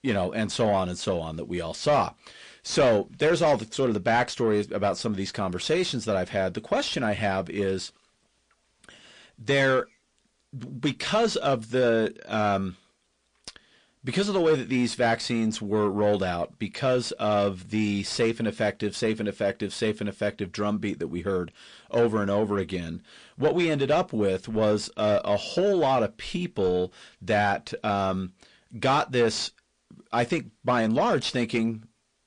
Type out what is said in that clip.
You know, and so on and so on that we all saw. So there's all the sort of the backstory about some of these conversations that I've had. The question I have is, there because of the um, because of the way that these vaccines were rolled out, because of the safe and effective, safe and effective, safe and effective drumbeat that we heard over and over again. What we ended up with was a, a whole lot of people that um, got this. I think, by and large, thinking